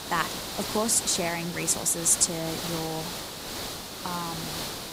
that, of course, sharing resources to your um